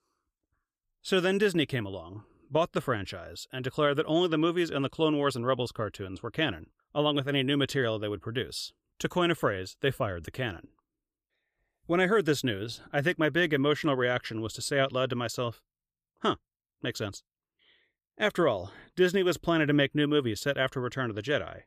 So then Disney came along, bought the franchise, and declared that only the movies and the Clone Wars and Rebels cartoons were canon, along with any new material they would produce. To coin a phrase, they fired the canon. When I heard this news, I think my big emotional reaction was to say out loud to myself, Huh, makes sense. After all, Disney was planning to make new movies set after Return of the Jedi,